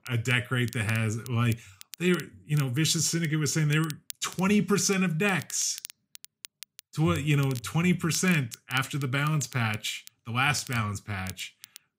a deck rate that has like they were you know vicious syndicate was saying they were 20 percent of decks to you know 20 percent after the balance patch the last balance patch